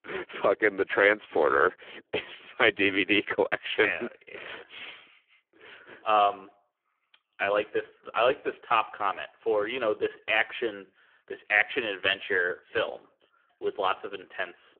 "Fucking the Transporter" in my DVD collection. Yeah, yeah. um, I like this. I like this top comment for you know this action. This action adventure film with lots of intense